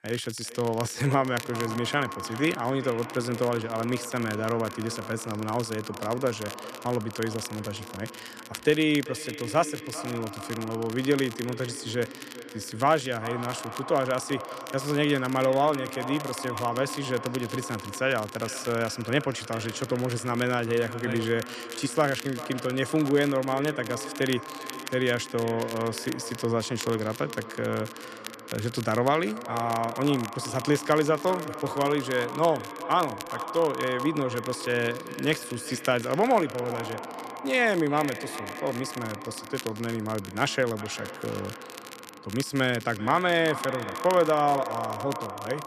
aj všetci z toho vlastne máme akože zmiešané pocity a oni to odprezentovali, že ale my chceme darovať tie 10 lebo naozaj je to pravda, že malo by to ísť vlastne montažníkom. Hej. A vtedy proste to zase posilnilo tú firmu, lebo videli tí montažníci, že tí si vážia hej, našu tuto a že asi ja som to niekde namaloval niekedy proste v hlave si, že to bude 30 na 30, ale teraz ja som to nepočítal, že čo to môže znamenať, hej, ako keby, Ej. že v číslach, až kým, kým, to nefunguje normálne, tak asi vtedy vtedy až to, uh, si, si, to začne človek rátať, tak uh, že to darovali a oni im proste zatlieskali za to, ich pochválili, že no, áno, tak to je vidno, že proste nechcú si stať, alebo mohli povedať, že nie, my máme, to sú, to my sme, proste tieto odmeny mali byť naše, lebo však to my sme, tak máme, Feroz tak povedal a hotovo, hej.